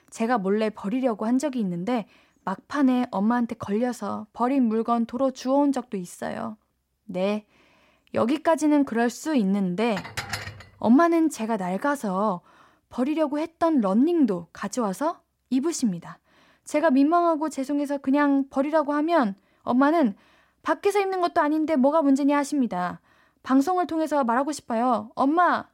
제가 몰래 버리려고 한 적이 있는데 막판에 엄마한테 걸려서 버린 물건 도로 주워온 적도 있어요 네 여기까지는 그럴 수 있는데 엄마는 제가 낡아서 버리려고 했던 러닝도 가져와서 입으십니다. 제가 민망하고 죄송해서 그냥 버리라고 하면 엄마는 밖에서 입는 것도 아닌데 뭐가 문제냐 하십니다. 방송을 통해서 말하고 싶어요. 엄마,